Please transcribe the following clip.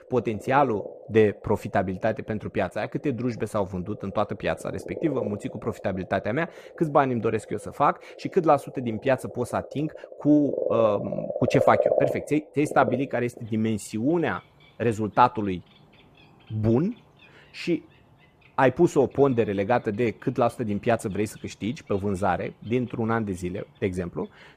potențialul de profitabilitate pentru piața aia, câte drujbe s-au vândut în toată piața respectivă, mulții cu profitabilitatea mea, câți bani îmi doresc eu să fac și cât la sute din piață pot să ating cu, uh, cu ce fac eu. Perfect, te ai care este dimensiunea rezultatului bun și ai pus o pondere legată de cât la 100 din piață vrei să câștigi pe vânzare, dintr-un an de zile, de exemplu,